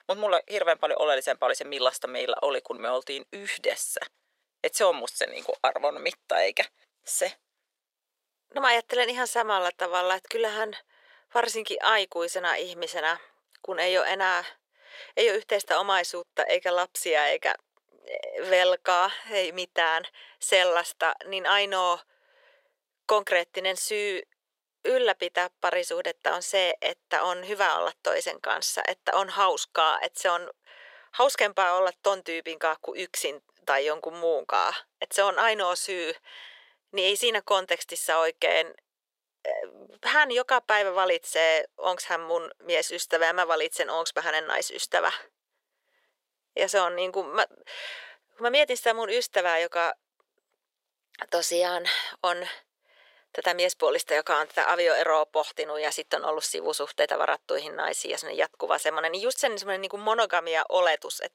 Mutta mulla hirveän paljon oleellisempaa oli se, millaista meillä oli, kun me oltiin yhdessä. Että se on minusta se niin arvon mitta, eikä se... No mä ajattelen ihan samalla tavalla, että kyllähän varsinkin aikuisena ihmisenä, kun ei ole enää ei ole yhteistä omaisuutta eikä lapsia eikä velkaa, ei mitään sellaista, niin ainoa konkreettinen syy ylläpitää parisuhdetta on se, että on hyvä olla toisen kanssa, että on hauskaa, että se on hauskempaa olla ton tyypin kanssa kuin yksin tai jonkun muunkaan. Että se on ainoa syy, niin ei siinä kontekstissa oikein hän joka päivä valitsee, onko hän mun miesystävä ja mä valitsen, onko hänen naisystävä. Ja se on niin kuin, kun mä, mä mietin sitä mun ystävää, joka tosiaan on tätä miespuolista, joka on tätä avioeroa pohtinut ja sitten on ollut sivusuhteita varattuihin naisiin ja se jatkuva semmoinen, niin just sen semmoinen niin kuin monogamia oletus,